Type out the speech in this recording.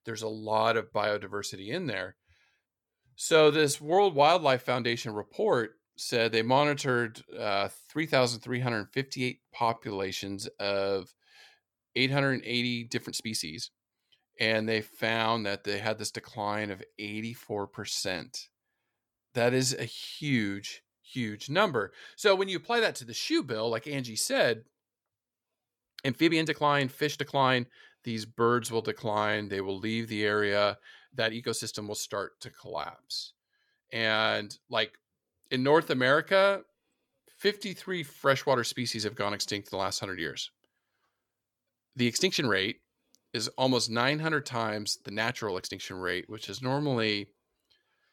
There's a lot of biodiversity in there. So, this World Wildlife Foundation report. Said they monitored uh, 3,358 populations of 880 different species, and they found that they had this decline of 84%. That is a huge, huge number. So, when you apply that to the shoe bill, like Angie said, amphibian decline, fish decline, these birds will decline, they will leave the area, that ecosystem will start to collapse. And, like, in North America, 53 freshwater species have gone extinct in the last 100 years. The extinction rate is almost 900 times the natural extinction rate, which is normally,